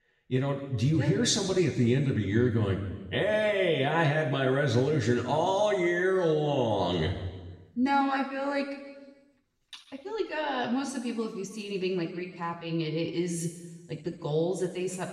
You know, do you hear somebody at the end of a year going, hey, I had my resolution all year long. No, I feel like, I feel like uh, most of the people, if you see anything like recapping, it, it is like the goals that they set